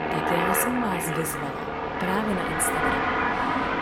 tak já jsem vás vyzvala, právě na Instagramu,